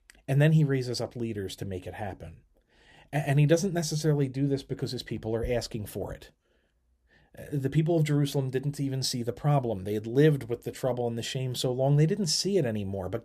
and then he raises up leaders to make it happen. And he doesn't necessarily do this because his people are asking for it. The people of Jerusalem didn't even see the problem. They had lived with the trouble and the shame so long, they didn't see it anymore, but